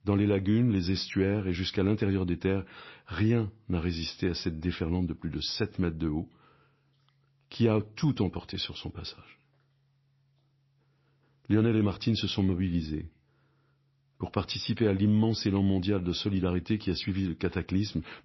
dans les lagunes, les estuaires et jusqu'à l'intérieur des terres, rien n'a résisté à cette déferlante de plus de 7 mètres de haut, qui a tout emporté sur son passage. Lionel et Martine se sont mobilisés. Pour participer à l'immense élan mondial de solidarité qui a suivi le cataclysme,